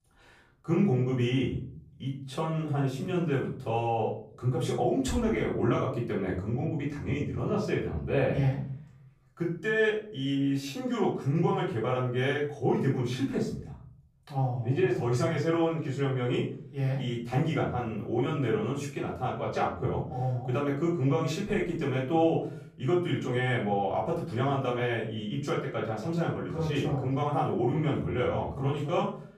금 공급이 2010년대부터 금값이 엄청나게 올라갔기 때문에 금공급이 당연히 늘어났어야 되는데 예. 그때 이 신규로 금광을 개발한 게 거의 대부분 실패했습니다 어. 이제 더 이상의 새로운 기술혁명이 예. 이 단기간 한 (5년) 내로는 쉽게 나타날 것 같지 않고요 어. 그다음에 그 금광이 실패했기 때문에 또 이것도 일종의 뭐 아파트 분양한 다음에 이 입주할 때까지 한 (3~4년) 걸리듯이 그렇죠. 금광은 한 (5~6년) 걸려요 그렇죠. 그러니까